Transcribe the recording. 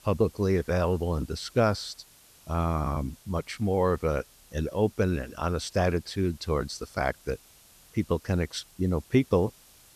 publicly available and discussed, um, much more of a, an open and honest attitude towards the fact that people can, ex- you know, people,